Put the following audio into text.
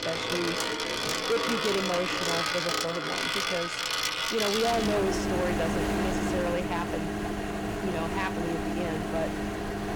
if you get emotional for the third one, because you know we all know his story doesn't necessarily happen, you know, happily at the end, but.